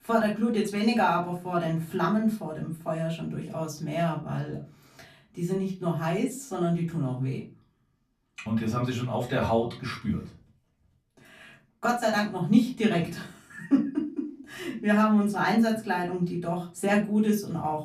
vor der Glut jetzt weniger, aber vor den Flammen, vor dem Feuer schon durchaus mehr, weil die sind nicht nur heiß, sondern die tun auch weh. Und das haben Sie schon auf der Haut gespürt? Gott sei Dank noch nicht direkt. Wir haben unsere Einsatzkleidung, die doch sehr gut ist und auch